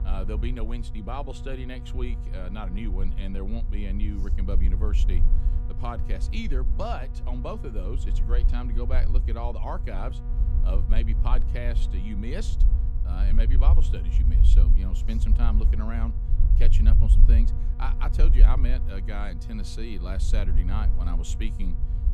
Uh, there'll be no Wednesday Bible study next week. Uh, not a new one, and there won't be a new Rick and Bob University, the podcast either. But on both of those, it's a great time to go back and look at all the archives of maybe podcasts you missed, uh, and maybe Bible studies you missed. So you know, spend some time looking around, catching up on some things. I, I told you I met a guy in Tennessee last Saturday night when I was speaking